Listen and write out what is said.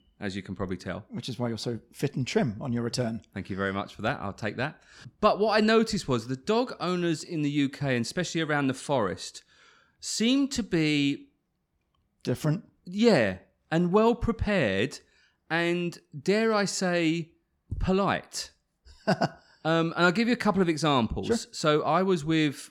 as you can probably tell which is why you're so fit and trim on your return thank you very much for that i'll take that but what i noticed was the dog owners in the uk and especially around the forest seemed to be different yeah and well prepared and dare i say polite um, and i'll give you a couple of examples sure. so i was with